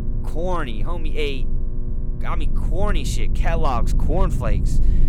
corny, homie eight, I mean corny shit, Kelloggs, cornflakes.